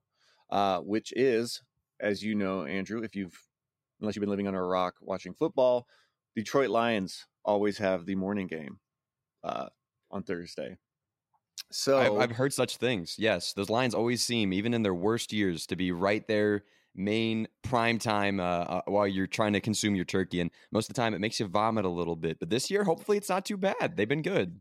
uh, which is as you know andrew if you've unless you've been living under a rock watching football detroit lions always have the morning game uh, on thursday so I've, I've heard such things yes those lions always seem even in their worst years to be right there main prime time uh, uh, while you're trying to consume your turkey and most of the time it makes you vomit a little bit but this year hopefully it's not too bad they've been good